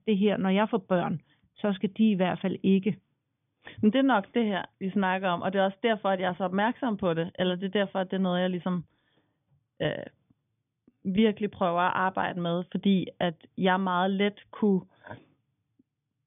det her, når jeg får børn, så skal de i hvert fald ikke. Men det er nok det her, vi snakker om, og det er også derfor, at jeg er så opmærksom på det, eller det er derfor, at det er noget, jeg ligesom øh, virkelig prøver at arbejde med, fordi at jeg meget let kunne.